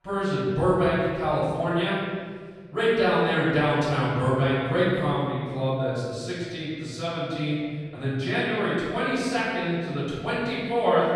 in Burbank, California. Right down there in downtown Burbank, Great Comedy Club. That's the 16th, the 17th, and then January 22nd to the 24th,